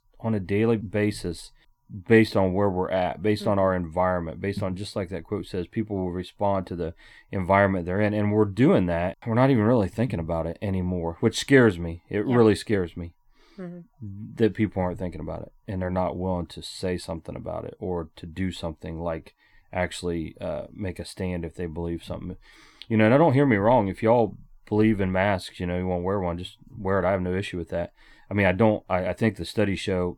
on a daily basis based on where we're at, based on our environment, based on just like that quote says, people will respond to the environment they're in and we're doing that. We're not even really thinking about it anymore. Which scares me. It yeah. really scares me. Mm-hmm. That people aren't thinking about it, and they're not willing to say something about it, or to do something like actually uh make a stand if they believe something. You know, and I don't hear me wrong. If y'all believe in masks, you know, you want to wear one, just wear it. I have no issue with that. I mean, I don't. I, I think the studies show